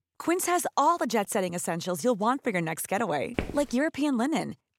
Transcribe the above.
Quince has all the jet setting essentials you'll want for your next getaway, like European linen,